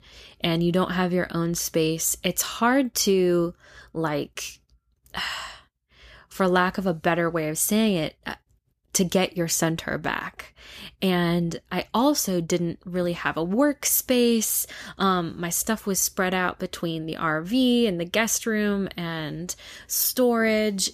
and you don't have your own space, it's hard to like for lack of a better way of saying it, to get your center back, and I also didn't really have a workspace. Um, my stuff was spread out between the RV and the guest room and storage,